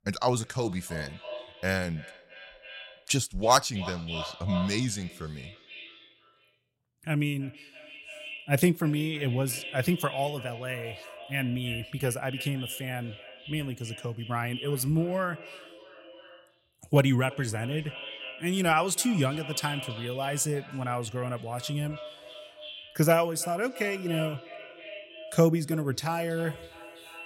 And I was a Kobe fan, and just watching them was amazing for me. I mean, I think for me, it was, I think for all of LA and me, because I became a fan mainly because of Kobe Bryant, it was more what he represented. And, you know, I was too young at the time to realize it when I was growing up watching him, because I always thought, okay, you know, Kobe's going to retire.